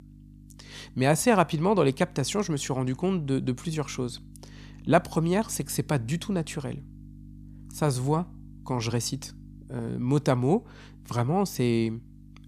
Mais assez rapidement dans les captations, je me suis rendu compte de, de plusieurs choses. La première, c'est que ce n'est pas du tout naturel. Ça se voit quand je récite mot à mot, vraiment, c'est...